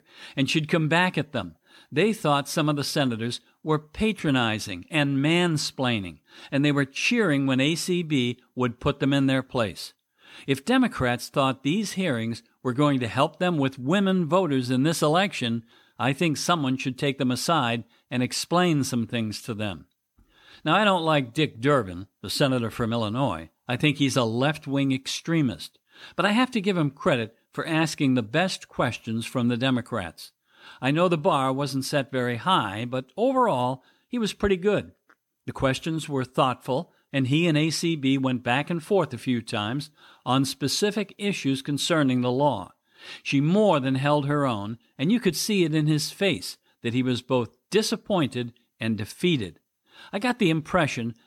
and she'd come back at them they thought some of the senators were patronizing and mansplaining and they were cheering when ACB would put them in their place. If democrats thought these hearings were going to help them with women voters in this election, I think someone should take them aside and explain some things to them. Now I don't like Dick Durbin the senator from Illinois. I think he's a left-wing extremist. But I have to give him credit for asking the best questions from the democrats. I know the bar wasn't set very high, but overall he was pretty good. The questions were thoughtful, and he and a. c. b. went back and forth a few times on specific issues concerning the law. She more than held her own, and you could see it in his face that he was both disappointed and defeated. I got the impression